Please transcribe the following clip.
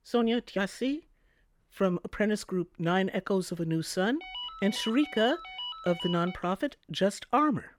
Sonia Tiasi from apprentice group Nine Echoes of a New Sun and Sharika of the nonprofit Just Armor.